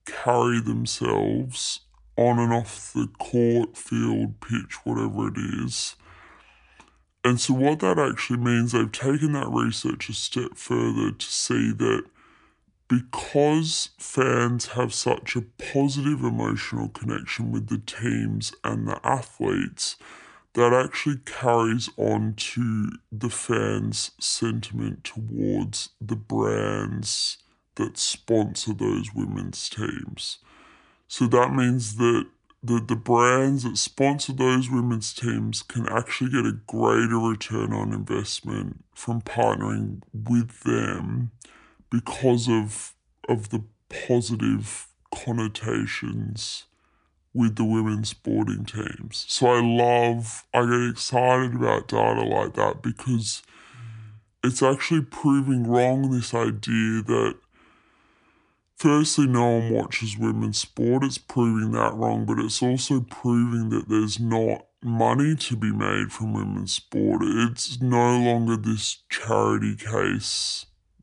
carry themselves on and off the court, field, pitch, whatever it is. And so, what that actually means, they've taken that research a step further to see that. Because fans have such a positive emotional connection with the teams and the athletes, that actually carries on to the fans' sentiment towards the brands that sponsor those women's teams. So that means that, that the brands that sponsor those women's teams can actually get a greater return on investment from partnering with them because of, of the positive connotations with the women's sporting teams. So I love, I get excited about data like that because mm. it's actually proving wrong this idea that. Firstly no one watches women's sport it's proving that wrong but it's also proving that there's not money to be made from women's sport it's no longer this charity case